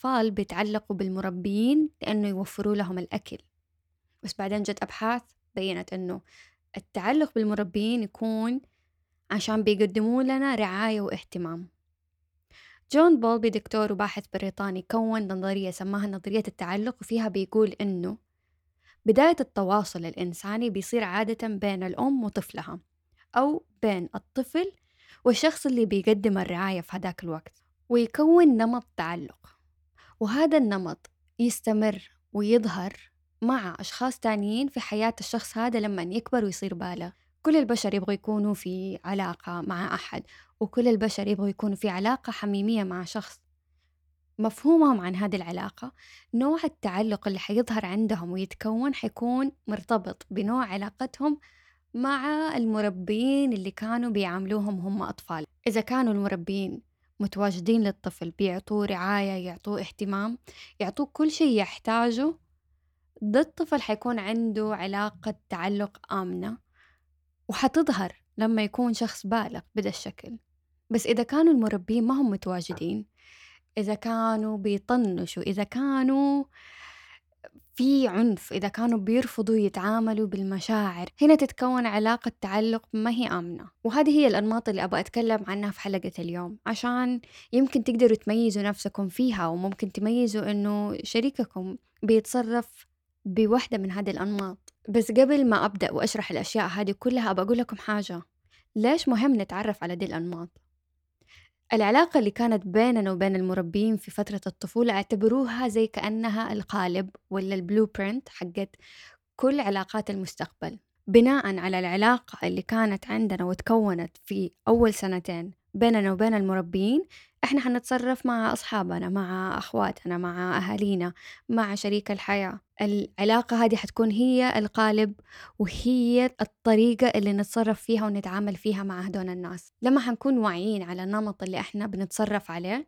بيتعلقوا بالمربيين لأنه يوفروا لهم الأكل بس بعدين جت أبحاث بيّنت أنه التعلق بالمربيين يكون عشان بيقدموا لنا رعاية واهتمام جون بولبي دكتور وباحث بريطاني كون نظرية سماها نظرية التعلق وفيها بيقول أنه بداية التواصل الإنساني يعني بيصير عادة بين الأم وطفلها أو بين الطفل والشخص اللي بيقدم الرعاية في هداك الوقت ويكون نمط تعلق وهذا النمط يستمر ويظهر مع أشخاص تانيين في حياة الشخص هذا لما يكبر ويصير باله كل البشر يبغوا يكونوا في علاقة مع أحد وكل البشر يبغوا يكونوا في علاقة حميمية مع شخص مفهومهم عن هذه العلاقة نوع التعلق اللي حيظهر عندهم ويتكون حيكون مرتبط بنوع علاقتهم مع المربيين اللي كانوا بيعملوهم هم أطفال إذا كانوا المربيين متواجدين للطفل بيعطوه رعاية يعطوه اهتمام يعطوه كل شيء يحتاجه ضد الطفل حيكون عنده علاقة تعلق آمنة وحتظهر لما يكون شخص بالغ بدا الشكل، بس إذا كانوا المربين ما هم متواجدين، إذا كانوا بيطنشوا، إذا كانوا في عنف، إذا كانوا بيرفضوا يتعاملوا بالمشاعر، هنا تتكون علاقة تعلق ما هي آمنة، وهذه هي الأنماط اللي أبغى أتكلم عنها في حلقة اليوم، عشان يمكن تقدروا تميزوا نفسكم فيها، وممكن تميزوا إنه شريككم بيتصرف بوحدة من هذه الأنماط. بس قبل ما ابدا واشرح الاشياء هذه كلها ابغى اقول لكم حاجه ليش مهم نتعرف على دي الانماط العلاقة اللي كانت بيننا وبين المربيين في فترة الطفولة اعتبروها زي كأنها القالب ولا البلو برينت حقت كل علاقات المستقبل بناء على العلاقة اللي كانت عندنا وتكونت في أول سنتين بيننا وبين المربين احنا حنتصرف مع اصحابنا مع اخواتنا مع اهالينا مع شريك الحياه العلاقه هذه حتكون هي القالب وهي الطريقه اللي نتصرف فيها ونتعامل فيها مع هدول الناس لما حنكون واعيين على النمط اللي احنا بنتصرف عليه